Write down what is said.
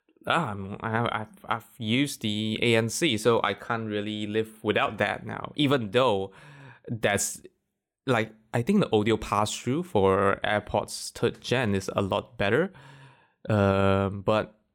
um, i have, I've, I've used the ANC, so I can't really live without that now. Even though. That's like I think the audio pass through for AirPods third gen is a lot better, um, but